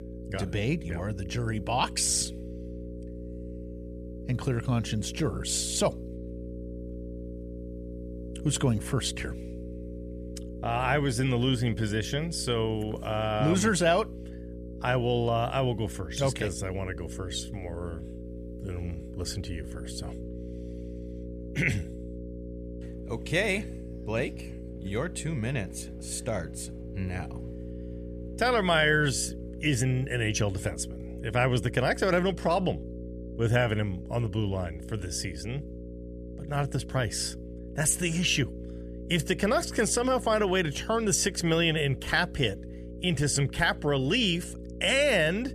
Got debate. Yeah. You are the jury box and clear conscience jurors. So. Who's going first here? Uh, I was in the losing position, so um, losers out. I will, uh, I will go first because okay. I want to go first more than listen to you first. So, okay, Blake, your two minutes starts now. Tyler Myers isn't an HL defenseman. If I was the Canucks, I would have no problem with having him on the blue line for this season, but not at this price. That's the issue. If the Canucks can somehow find a way to turn the six million in cap hit into some cap relief, and